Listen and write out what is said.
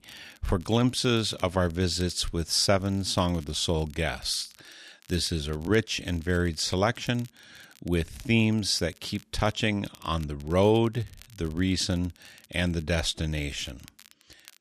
for glimpses of our visits with seven Song of the Soul guests. This is a rich and varied selection. With themes that keep touching on the road, the reason, and the destination.